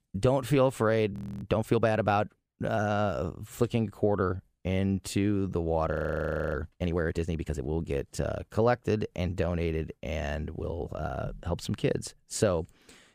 don't feel afraid don't feel bad about uh, flicking a quarter into the water anywhere at Disney because it will get uh, collected and donated and will uh, help some kids so